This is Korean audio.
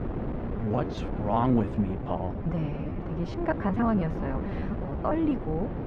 What's wrong with me, Paul? 네, 되게 심각한 상황이었어요. 어 떨리고